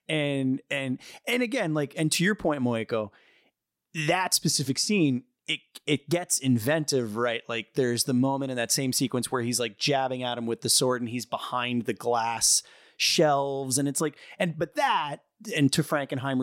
and and and again, like, and to your point, Moeko that specific scene it it gets inventive right like there's the moment in that same sequence where he's like jabbing at him with the sword and he's behind the glass shelves and it's like and but that and to